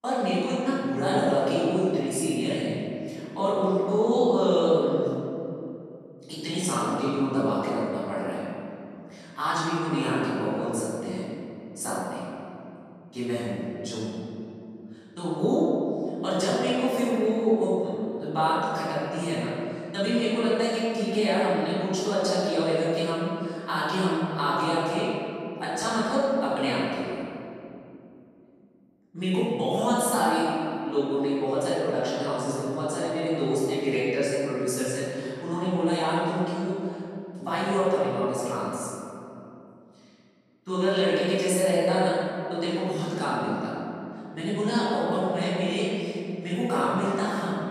पर मेरे को इतना बुरा लगा कि वो इतने सीनियर हैं और उनको इतने सालों के लिए वो दबा के रखना पड़ रहा है आज भी वो नहीं आके बोल सकते हैं सामने कि मैं हूं, जो हूं। तो वो और जब मेरे को फिर वो बात खटकती है ना तभी मेरे को लगता है कि ठीक है यार हमने कुछ तो अच्छा किया होगा कि हम आके हम आगे आके अच्छा मतलब अपने आप के लिए मेरे को बहुत सारी लोगों ने बहुत सारे प्रोडक्शन हाउसेज ने बहुत सारे मेरे दोस्त हैं डायरेक्टर्स हैं प्रोड्यूसर्स हैं उन्होंने बोला यार तुम क्यों why you are coming out S trans तू अगर लड़के के जैसे रहता ना तो तेरे को बहुत काम मिलता मैंने बोला और मैं मेरे मेरे को काम मिलता हाँ